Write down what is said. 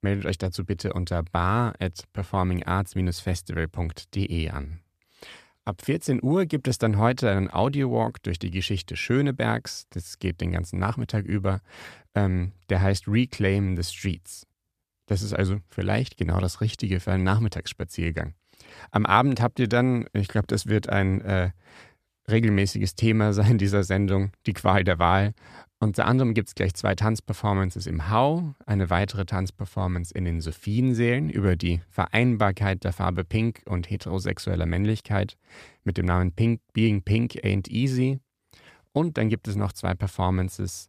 Meldet euch dazu bitte unter bar at performing festivalde an. Ab 14 Uhr gibt es dann heute einen Audio Walk durch die Geschichte Schönebergs. Das geht den ganzen Nachmittag über. Ähm, der heißt Reclaim the Streets. Das ist also vielleicht genau das Richtige für einen Nachmittagsspaziergang. Am Abend habt ihr dann, ich glaube, das wird ein äh, Regelmäßiges Thema sein dieser Sendung, die Qual der Wahl. Unter anderem gibt es gleich zwei Tanzperformances im Hau, eine weitere Tanzperformance in den Sophienseelen über die Vereinbarkeit der Farbe Pink und heterosexueller Männlichkeit mit dem Namen Pink Being Pink Ain't Easy. Und dann gibt es noch zwei Performances